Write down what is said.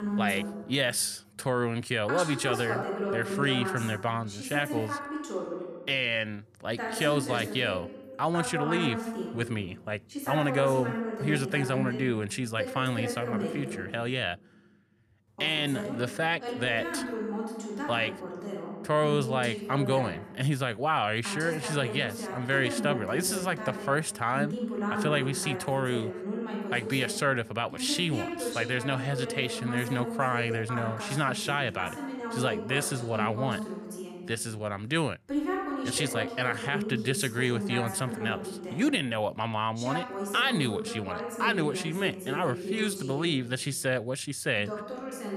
like yes toru and kyo love each other they're free from their bonds and shackles. And like, Kyo's like, yo, I want you to leave with me. Like, I want to go. Here's the things I want to do. And she's like, finally, he's talking about the future. Hell yeah. And the fact that like, Toru's like, I'm going. And he's like, wow, are you sure? And she's like, yes, I'm very stubborn. Like, this is like the first time I feel like we see Toru like be assertive about what she wants. Like, there's no hesitation, there's no crying, there's no, she's not shy about it. She's like, this is what I want. This is what I'm doing. And she's like, and I have to disagree with you on something else. You didn't know what my mom wanted. I knew what she wanted. I knew what she meant. And I refuse to believe that she said what she said